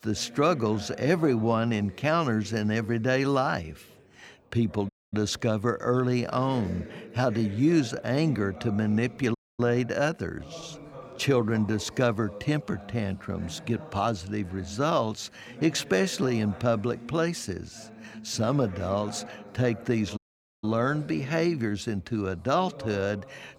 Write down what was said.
the struggles everyone encounters in everyday life people discover early on how to use anger to manipulate others Children discover temper tantrums, get positive results, especially in public places. Some adults take these learned behaviors into adulthood